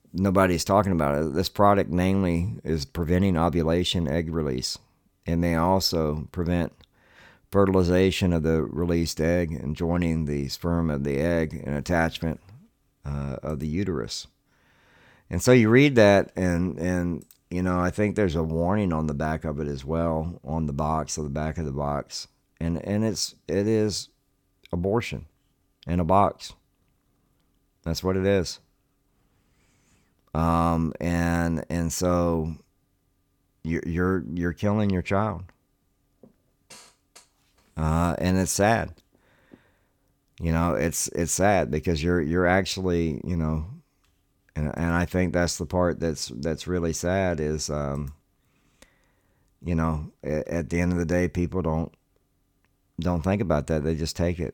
nobody's talking about. It. This product, namely, is preventing ovulation, egg release. And they also prevent fertilization of the released egg and joining the sperm of the egg and attachment uh, of the uterus. And so you read that, and and you know, I think there's a warning on the back of it as well on the box, on the back of the box, and and it's it is abortion in a box. That's what it is. Um, and and so. You're, you're you're killing your child uh and it's sad you know it's it's sad because you're you're actually you know and and I think that's the part that's that's really sad is um you know at, at the end of the day people don't don't think about that they just take it